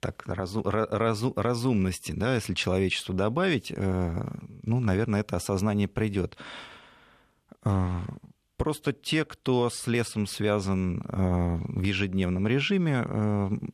так, разу, разу, разумности, да? если человечеству добавить, ну, наверное, это осознание придет. Просто те, кто с лесом связан в ежедневном режиме,